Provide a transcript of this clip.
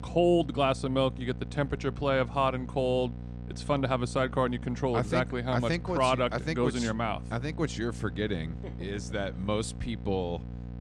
cold glass of milk, you get the temperature play of hot and cold. It's fun to have a sidecar, and you control think, exactly how I much think product I think goes in your mouth. I think what you're forgetting is that most people